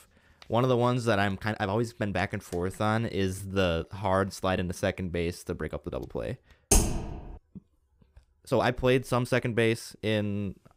One of the ones that I'm kind of, I've always been back and forth on is the hard slide into second base to break up the double play. So, I played some second base in